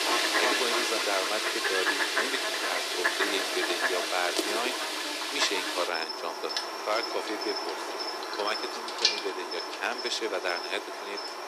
اگه با این میزان درآمدی که دارید نمیتونید از عهده این بدهی یا بر بیاین میشه این کار رو انجام داد فقط کافی بپرسید کمکتون میکن بده یا کم بشه و در نهایت بتونید